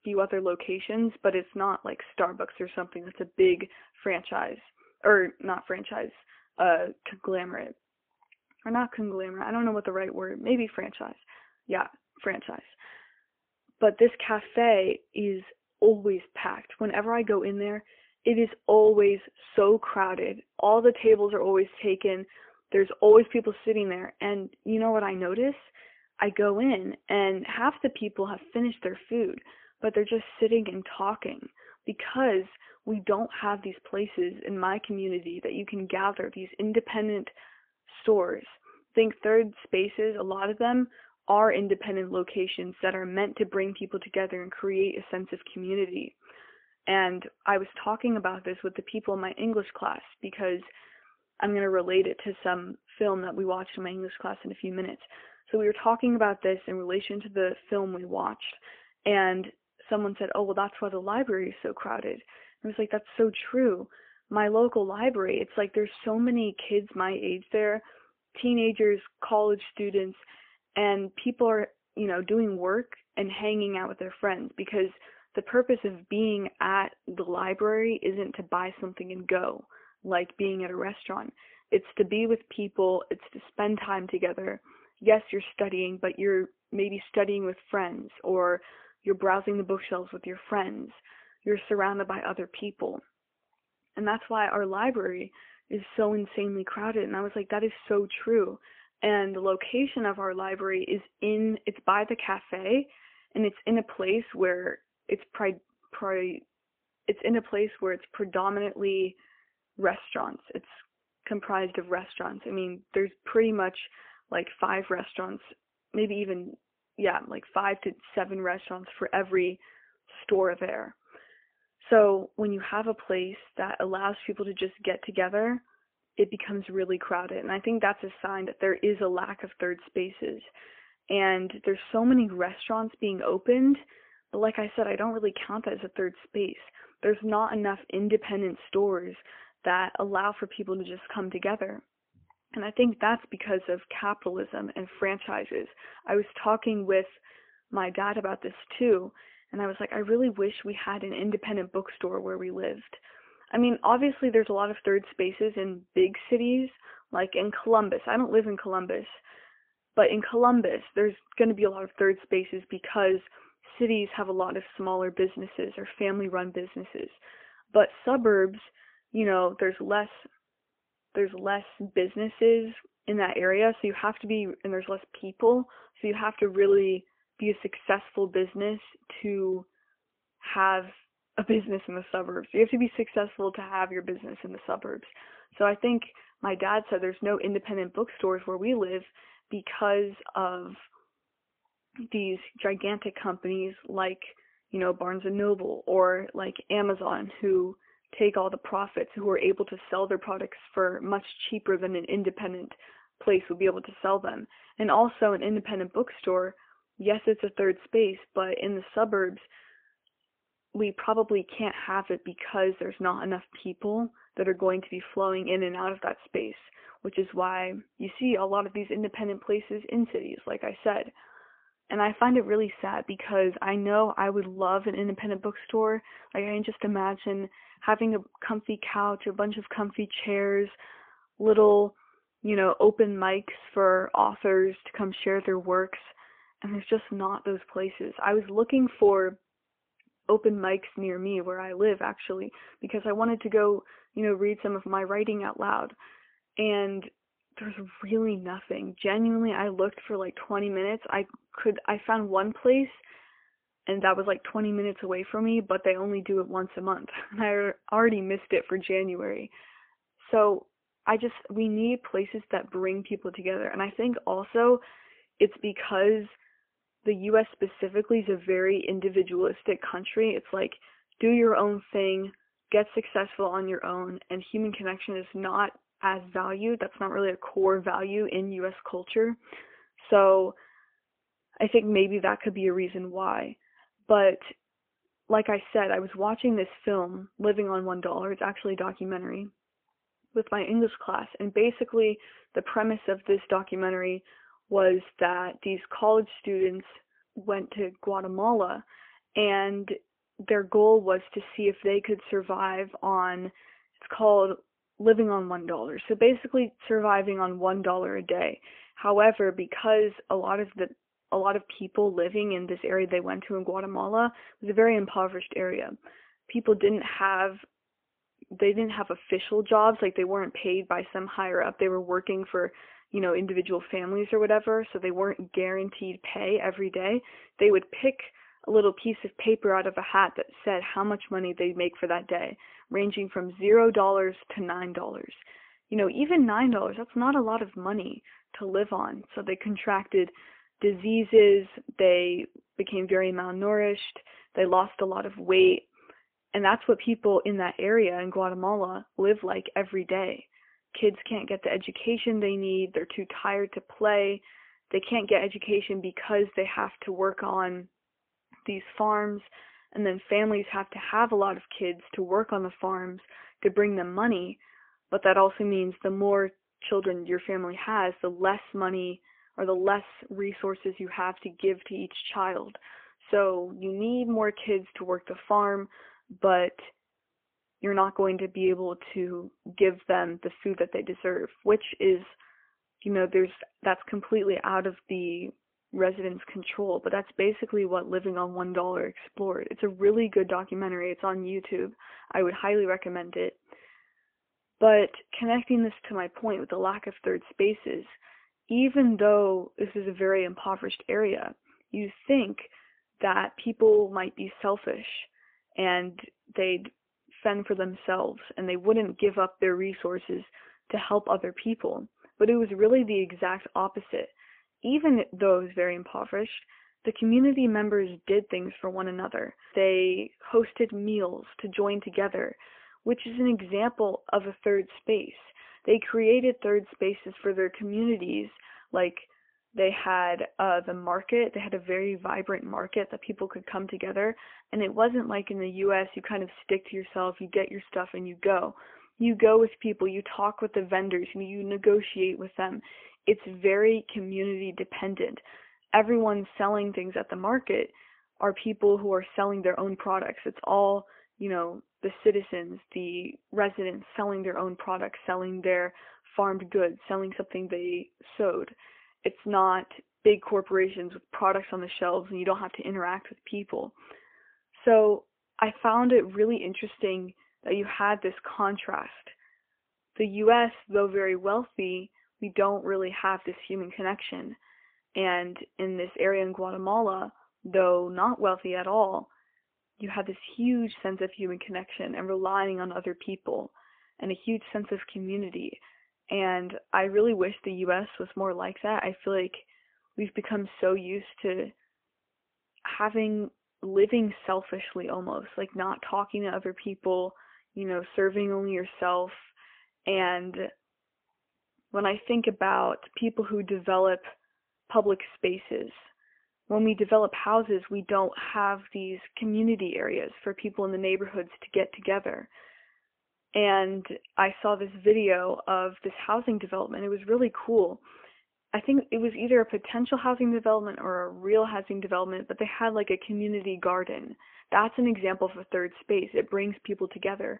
other locations, but it's not like Starbucks or something that's a big franchise or not franchise uh conglomerate or not conglomerate. I don't know what the right word, maybe franchise, yeah, franchise, but this cafe is always packed whenever I go in there. it is always so crowded. all the tables are always taken, there's always people sitting there, and you know what I notice. I go in, and half the people have finished their food, but they're just sitting and talking because we don't have these places in my community that you can gather, these independent stores. I think third spaces, a lot of them are independent locations that are meant to bring people together and create a sense of community. And I was talking about this with the people in my English class because I'm going to relate it to some film that we watched in my English class in a few minutes. So we were talking about this in relation to the film we watched and someone said, Oh well that's why the library is so crowded. And I was like, that's so true. My local library, it's like there's so many kids my age there, teenagers, college students, and people are, you know, doing work and hanging out with their friends because the purpose of being at the library isn't to buy something and go, like being at a restaurant. It's to be with people, it's to spend time together yes you're studying but you're maybe studying with friends or you're browsing the bookshelves with your friends you're surrounded by other people and that's why our library is so insanely crowded and i was like that is so true and the location of our library is in it's by the cafe and it's in a place where it's pri pre- it's in a place where it's predominantly restaurants it's comprised of restaurants i mean there's pretty much like five restaurants, maybe even, yeah, like five to seven restaurants for every store there. So, when you have a place that allows people to just get together, it becomes really crowded. And I think that's a sign that there is a lack of third spaces. And there's so many restaurants being opened, but like I said, I don't really count that as a third space. There's not enough independent stores that allow for people to just come together and i think that's because of capitalism and franchises i was talking with my dad about this too and i was like i really wish we had an independent bookstore where we lived i mean obviously there's a lot of third spaces in big cities like in columbus i don't live in columbus but in columbus there's going to be a lot of third spaces because cities have a lot of smaller businesses or family run businesses but suburbs you know there's less there's less businesses in that area so you have to be and there's less people so you have to really be a successful business to have a business in the suburbs. You have to be successful to have your business in the suburbs. So I think my dad said there's no independent bookstores where we live because of these gigantic companies like, you know, Barnes & Noble or like Amazon who Take all the profits who are able to sell their products for much cheaper than an independent place would be able to sell them. And also, an independent bookstore yes, it's a third space, but in the suburbs, we probably can't have it because there's not enough people that are going to be flowing in and out of that space, which is why you see a lot of these independent places in cities, like I said. And I find it really sad because I know I would love an independent bookstore. Like, I can just imagine having a comfy couch, a bunch of comfy chairs, little, you know, open mics for authors to come share their works. And there's just not those places. I was looking for open mics near me, where I live actually, because I wanted to go, you know, read some of my writing out loud. And there's really nothing. Genuinely, I looked for like 20 minutes. I could, I found one place and that was like 20 minutes away from me, but they only do it once a month. And I already missed it for January. So I just, we need places that bring people together. And I think also it's because the US specifically is a very individualistic country. It's like, do your own thing, get successful on your own. And human connection is not. As valued. That's not really a core value in US culture. So I think maybe that could be a reason why. But like I said, I was watching this film, Living on One Dollar. It's actually a documentary with my English class. And basically, the premise of this documentary was that these college students went to Guatemala and their goal was to see if they could survive on, it's called living on $1 so basically surviving on $1 a day however because a lot of the a lot of people living in this area they went to in guatemala was a very impoverished area people didn't have they didn't have official jobs like they weren't paid by some higher up they were working for you know individual families or whatever so they weren't guaranteed pay every day they would pick a little piece of paper out of a hat that said how much money they'd make for that day, ranging from zero dollars to nine dollars. You know, even nine dollars that's not a lot of money to live on. So they contracted diseases, they became very malnourished, they lost a lot of weight, and that's what people in that area in Guatemala live like every day. Kids can't get the education they need, they're too tired to play, they can't get education because they have to work on these farms and then families have to have a lot of kids to work on the farms to bring them money but that also means the more children your family has the less money or the less resources you have to give to each child so you need more kids to work the farm but you're not going to be able to give them the food that they deserve which is you know there's that's completely out of the Residence control, but that's basically what living on one dollar explored. It's a really good documentary. It's on YouTube. I would highly recommend it. But connecting this to my point with the lack of third spaces, even though this is a very impoverished area, you think that people might be selfish, and they'd fend for themselves and they wouldn't give up their resources to help other people. But it was really the exact opposite even those very impoverished the community members did things for one another they hosted meals to join together which is an example of a third space they created third spaces for their communities like they had uh, the market they had a very vibrant market that people could come together and it wasn't like in the u.s. you kind of stick to yourself you get your stuff and you go you go with people you talk with the vendors and you, know, you negotiate with them it's very community dependent. Everyone selling things at the market are people who are selling their own products. It's all, you know, the citizens, the residents selling their own products, selling their farmed goods, selling something they sowed. It's not big corporations with products on the shelves and you don't have to interact with people. So I found it really interesting that you had this contrast. The US, though very wealthy, we don't really have this human connection. And in this area in Guatemala, though not wealthy at all, you have this huge sense of human connection and relying on other people and a huge sense of community. And I really wish the US was more like that. I feel like we've become so used to having, living selfishly almost, like not talking to other people, you know, serving only yourself. And when I think about people who develop public spaces, when we develop houses, we don't have these community areas for people in the neighborhoods to get together. And I saw this video of this housing development. It was really cool. I think it was either a potential housing development or a real housing development, but they had like a community garden. That's an example of a third space. It brings people together.